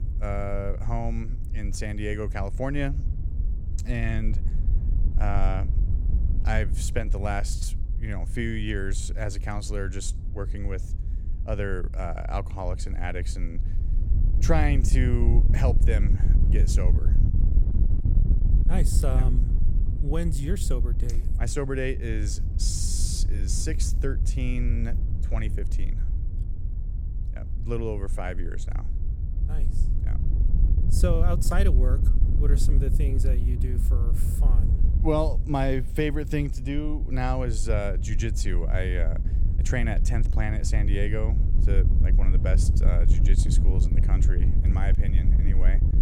uh, home in San Diego, California, and uh, I've spent the last, you know, a few years as a counselor just working with other uh, alcoholics and addicts and trying to help them get sober. Nice. Um- yeah. When's your sober date? My sober date is 6 13, 2015. Yeah, a little over five years now. Nice. Yeah. So, outside of work, what are some of the things that you do for fun? Well, my favorite thing to do now is uh jujitsu. I I uh I train at 10th Planet San Diego. It's a, like one of the best uh, jujitsu schools in the country, in my opinion, anyway.